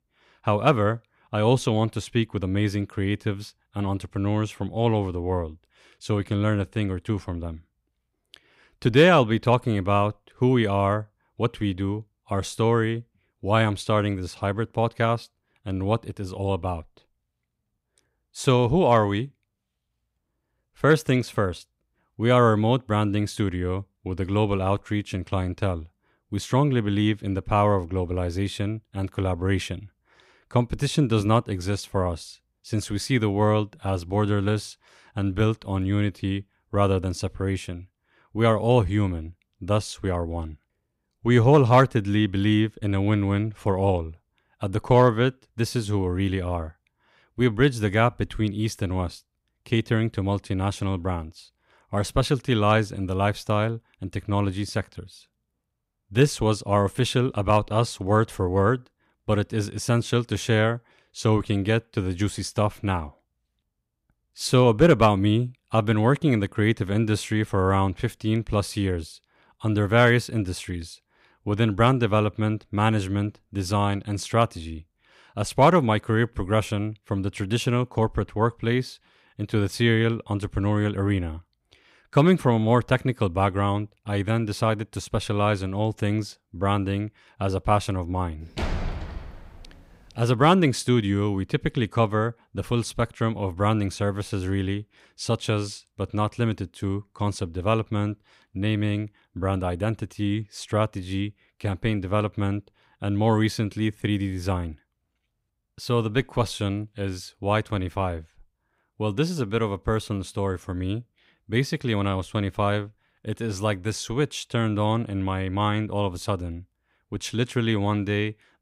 However, I also want to speak with amazing creatives and entrepreneurs from all over the world so we can learn a thing or two from them. Today I'll be talking about who we are, what we do, our story, why I'm starting this hybrid podcast, and what it is all about. So, who are we? First things first, we are a remote branding studio with a global outreach and clientele. We strongly believe in the power of globalization and collaboration. Competition does not exist for us, since we see the world as borderless and built on unity rather than separation. We are all human, thus, we are one. We wholeheartedly believe in a win win for all. At the core of it, this is who we really are. We bridge the gap between East and West. Catering to multinational brands. Our specialty lies in the lifestyle and technology sectors. This was our official about us word for word, but it is essential to share so we can get to the juicy stuff now. So, a bit about me I've been working in the creative industry for around 15 plus years under various industries within brand development, management, design, and strategy. As part of my career progression from the traditional corporate workplace. Into the serial entrepreneurial arena. Coming from a more technical background, I then decided to specialize in all things branding as a passion of mine. As a branding studio, we typically cover the full spectrum of branding services, really, such as, but not limited to, concept development, naming, brand identity, strategy, campaign development, and more recently, 3D design. So the big question is why 25? Well, this is a bit of a personal story for me. Basically, when I was 25, it is like this switch turned on in my mind all of a sudden, which literally one day